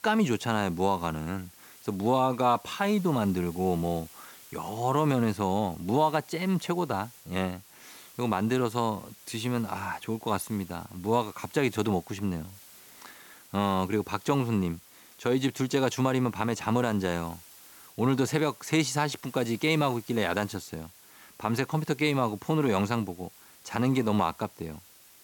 좋잖아요, 무화과는. 그래서 무화과 파이도 만들고 뭐 여러 면에서 무화과 잼 최고다. 예, 이거 만들어서 드시면 아 좋을 것 같습니다. 무화과 갑자기 저도 먹고 싶네요. 어, 그리고 박정수님 저희 집 둘째가 주말이면 밤에 잠을 안 자요. 오늘도 새벽 3시 40분까지 게임하고 있길래 야단 쳤어요. 밤새 컴퓨터 게임하고 폰으로 영상 보고 자는 게 너무 아깝대요.